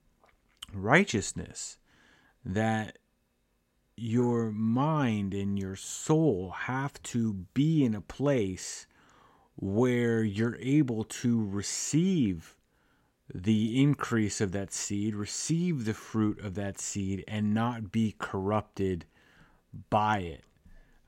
righteousness that your mind and your soul have to be in a place where you're able to receive the increase of that seed, receive the fruit of that seed, and not be corrupted by it.